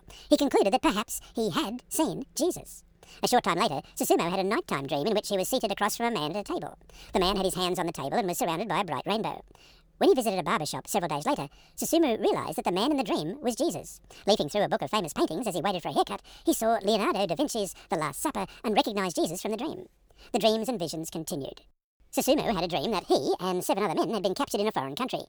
He concluded that perhaps he had seen Jesus. A short time later, Susumo had a nighttime dream in which he was seated across from a man at a table. The man had his hands on the table and was surrounded by a bright rainbow. When he visited a barber shop several days later, Susumu realized that the man in the dream was Jesus. Leafing through a book of famous paintings as he waited for a haircut, he saw Leonardo da Vinci's The Last Supper and recognized Jesus from the dream. The dreams and visions continued. Susumu had a dream that he and seven other men had been captured in a foreign country.